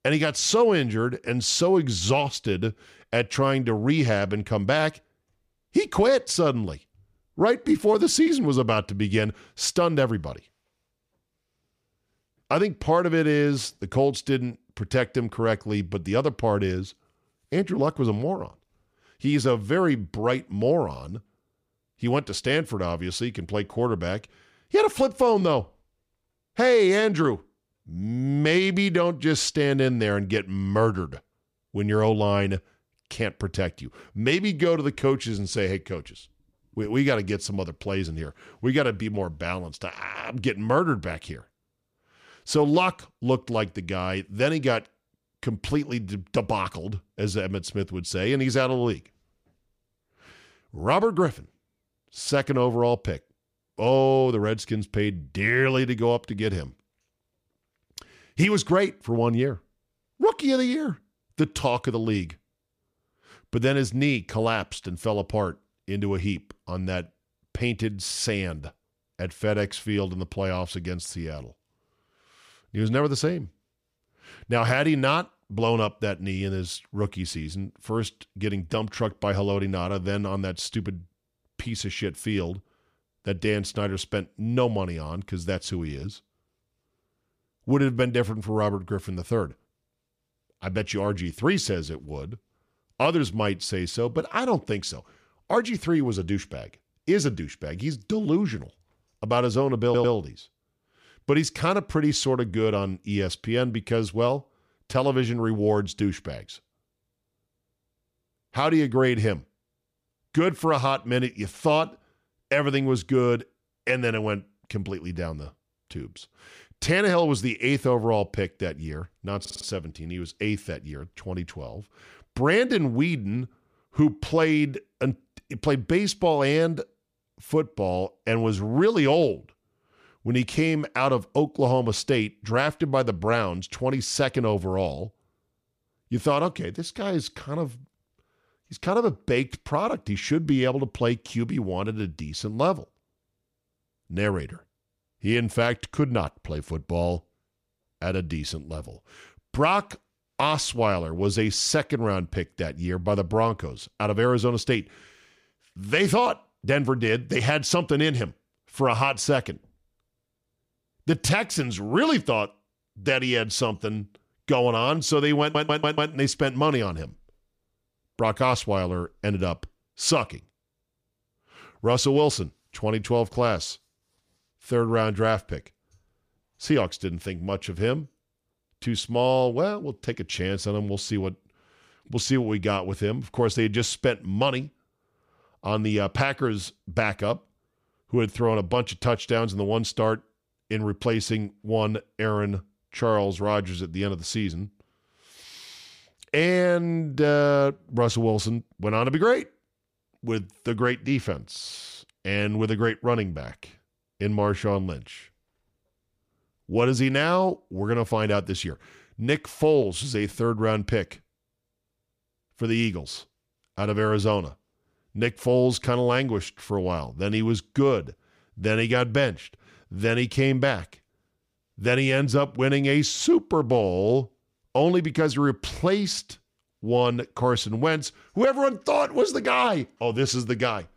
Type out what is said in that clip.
and he got so injured and so exhausted at trying to rehab and come back he quit suddenly right before the season was about to begin stunned everybody. i think part of it is the colts didn't protect him correctly but the other part is andrew luck was a moron he's a very bright moron he went to stanford obviously he can play quarterback he had a flip phone though hey andrew. Maybe don't just stand in there and get murdered when your O line can't protect you. Maybe go to the coaches and say, hey, coaches, we, we got to get some other plays in here. We got to be more balanced. I'm getting murdered back here. So Luck looked like the guy. Then he got completely debacled, as Emmett Smith would say, and he's out of the league. Robert Griffin, second overall pick. Oh, the Redskins paid dearly to go up to get him. He was great for one year, rookie of the year, the talk of the league. But then his knee collapsed and fell apart into a heap on that painted sand at FedEx Field in the playoffs against Seattle. He was never the same. Now, had he not blown up that knee in his rookie season, first getting dump trucked by Haloti Nada, then on that stupid piece of shit field that Dan Snyder spent no money on because that's who he is. Would it have been different for Robert Griffin III? I bet you RG3 says it would. Others might say so, but I don't think so. RG3 was a douchebag. Is a douchebag. He's delusional about his own abilities, but he's kind of pretty sort of good on ESPN because, well, television rewards douchebags. How do you grade him? Good for a hot minute. You thought everything was good, and then it went completely down the tubes. Tannehill was the eighth overall pick that year, not seventeen. He was eighth that year, twenty twelve. Brandon Whedon, who played played baseball and football, and was really old when he came out of Oklahoma State, drafted by the Browns twenty second overall. You thought, okay, this guy is kind of he's kind of a baked product. He should be able to play QB one at a decent level. Narrator. He, in fact, could not play football at a decent level. Brock Osweiler was a second round pick that year by the Broncos out of Arizona State. They thought Denver did. They had something in him for a hot second. The Texans really thought that he had something going on, so they went and they spent money on him. Brock Osweiler ended up sucking. Russell Wilson, 2012 class third round draft pick Seahawks didn't think much of him too small well we'll take a chance on him we'll see what we'll see what we got with him of course they had just spent money on the uh, Packers backup who had thrown a bunch of touchdowns in the one start in replacing one Aaron Charles Rogers at the end of the season and uh, Russell Wilson went on to be great with the great defense and with a great running back in Marshawn Lynch. What is he now? We're going to find out this year. Nick Foles is a third round pick for the Eagles out of Arizona. Nick Foles kind of languished for a while. Then he was good. Then he got benched. Then he came back. Then he ends up winning a Super Bowl only because he replaced one Carson Wentz, who everyone thought was the guy. Oh, this is the guy.